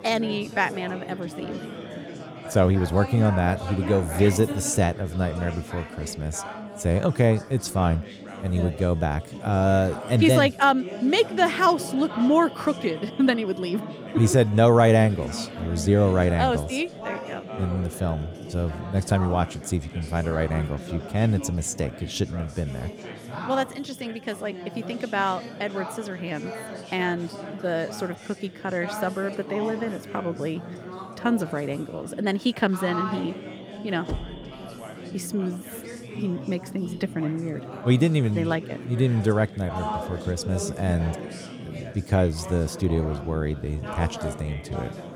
any batman i've ever seen so he was working on that he would go visit yes. the set of nightmare before christmas say okay it's fine and he yeah. would go back. Uh, and He's then, like, um, "Make the house look more crooked." And then he would leave. he said, "No right angles. There were zero right angles." Oh, see? there you go. In the film, so if, next time you watch it, see if you can find a right angle. If you can, it's a mistake. It shouldn't have been there. Well, that's interesting because, like, if you think about Edward Scissorhands and the sort of cookie cutter suburb that they live in, it's probably tons of right angles. And then he comes in and he, you know, he smooths he makes things different and weird. Well, he didn't even they like it. He didn't direct Nightmare Before Christmas and because the studio was worried, they attached his name to it